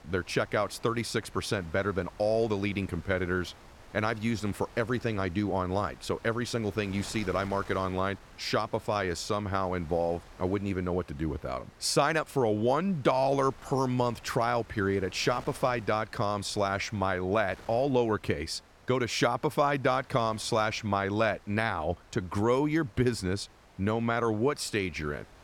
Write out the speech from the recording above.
their checkouts 36% better than all the leading competitors and I've used them for everything I do online. So every single thing you see that I market online, Shopify is somehow involved. I wouldn't even know what to do without them. Sign up for a $1 per month trial period at shopify.com slash mylet, all lowercase. Go to shopify.com slash mylet now to grow your business no matter what stage you're in.